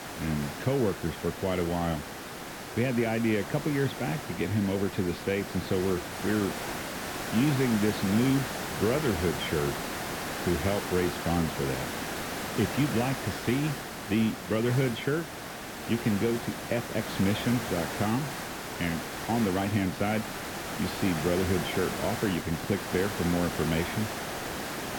and workers for quite a while we had the idea a couple years back to get him over to the states, and so we're we're using this new Brotherhood shirt to help raise funds for that. If you'd like to see the Brotherhood shirt, you can go to fxmissions.com, and on the right hand side you see Brotherhood shirt offer. You can click there for more information.